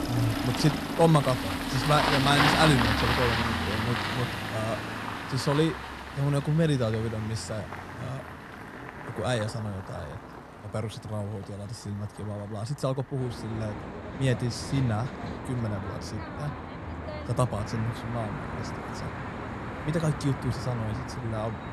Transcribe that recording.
mm. Mut sit tomma katoin. Siis mä, ja mä en niissä että se oli kolme minuuttia. Mut, mut uh, siis se oli semmonen joku meditaatiovideo, missä uh, joku äijä sanoi jotain, että no perusit rauhoutu ja laita silmätkin, bla bla bla. Sit se alkoi puhua silleen, että mieti sinä kymmenen vuotta sitten, sä tapaat sen nyt sun naama eesti, että sä, mitä kaikki juttuja sanoisit sillä